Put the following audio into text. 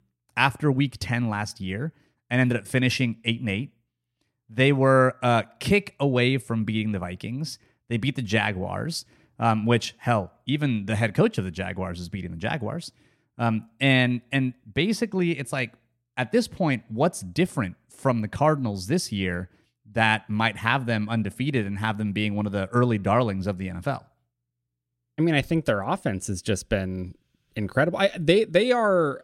after Week Ten last year and ended up finishing eight and eight, they were a kick away from beating the Vikings. They beat the Jaguars, um, which hell, even the head coach of the Jaguars is beating the Jaguars. Um, and and basically, it's like at this point, what's different from the Cardinals this year that might have them undefeated and have them being one of the early darlings of the NFL? I mean, I think their offense has just been. Incredible. I, they they are, uh,